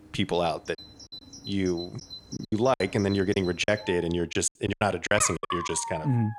people out that you you like, and then you're getting rejected, and you're just and you're not addressing it. You're just kind of